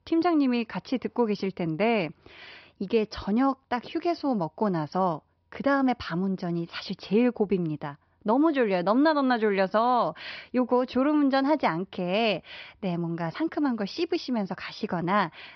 팀장님이 같이 듣고 계실 텐데, 이게 저녁 딱 휴게소 먹고 나서, 그 다음에 밤 운전이 사실 제일 고비입니다. 너무 졸려요. 넘나 넘나 졸려서, 요거 졸음 운전 하지 않게, 네, 뭔가 상큼한 걸 씹으시면서 가시거나,